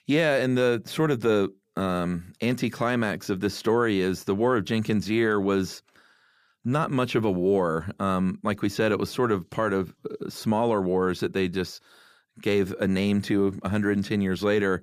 Yeah, and the sort of the um, anti-climax of this story is the War of Jenkins' Ear was not much of a war. Um, like we said, it was sort of part of smaller wars that they just gave a name to. One hundred and ten years later,